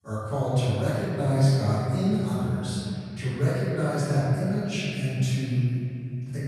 are called to recognize God in others, to recognize that image, and to